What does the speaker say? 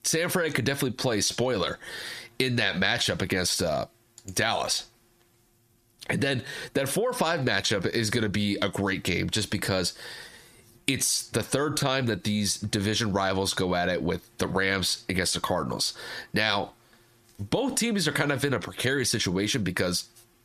San Fran could definitely play spoiler. In that matchup against uh, Dallas. And then that four or five matchup is going to be a great game just because it's the third time that these division rivals go at it with the Rams against the Cardinals. Now, both teams are kind of in a precarious situation because